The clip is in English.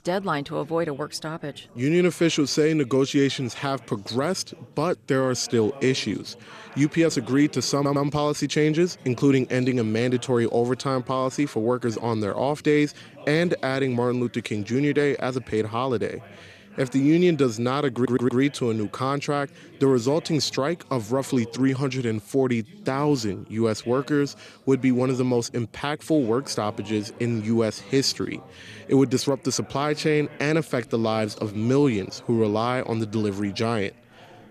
deadline to avoid a work stoppage. Union officials say negotiations have progressed, but there are still issues. UPS agreed to some policy changes, including ending a mandatory overtime policy for workers on their off days and adding Martin Luther King Jr. Day as a paid holiday. If the union does not agree to a new contract, the resulting strike of roughly 340,000 U.S. workers would be one of the most impactful work stoppages in U.S. history. It would disrupt the supply chain and affect the lives of millions who rely on the delivery giant.